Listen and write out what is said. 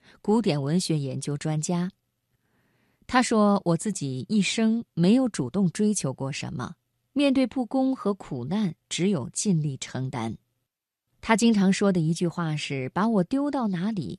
古典文学研究专家。他说：“我自己一生没有主动追求过什么，面对不公和苦难，只有尽力承担。”他经常说的一句话是：“把我丢到哪里